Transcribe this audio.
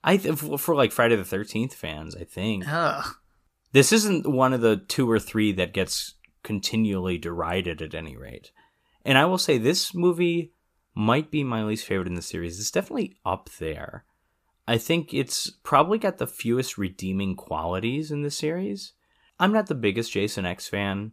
I th- for like Friday the Thirteenth fans, I think Ugh. this isn't one of the two or three that gets continually derided at any rate. And I will say, this movie might be my least favorite in the series. It's definitely up there. I think it's probably got the fewest redeeming qualities in the series. I'm not the biggest Jason X fan.